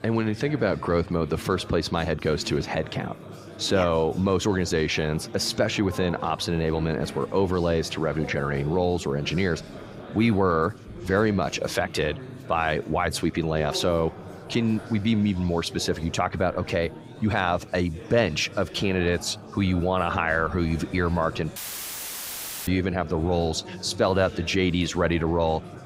And when you think about growth mode, the first place my head goes to is headcount. So, yeah. most organizations, especially within ops and enablement, as we're overlays to revenue generating roles or engineers, we were very much affected. By wide sweeping layoffs. So, can we be even more specific? You talk about okay, you have a bench of candidates who you want to hire, who you've earmarked and put you even have the roles spelled out, the JDs ready to roll.